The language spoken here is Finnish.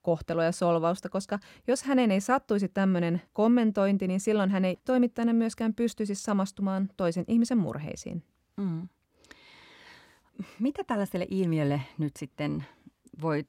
kohtelua ja solvausta, koska jos hänen ei sattuisi tämmöinen kommentointi, niin silloin hän ei toimittajana myöskään pystyisi samastumaan toisen ihmisen murheisiin. Mm. Mitä tällaiselle ilmiölle nyt sitten voi